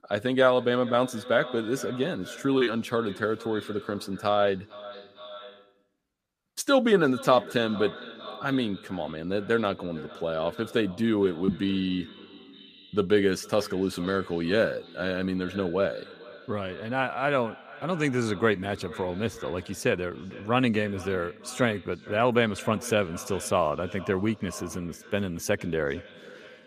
I think Alabama bounces back, but this again is truly uncharted territory for the Crimson Tide. Still being in the top ten, but I mean, come on, man, they're not going to the playoff. If they do, it would be the biggest Tuscaloosa miracle yet. I mean, there's no way. Right, and I, I don't, I don't think this is a great matchup for Ole Miss, though. Like you said, their running game is their strength, but the Alabama's front seven still solid. I think their weakness is in the, been in the secondary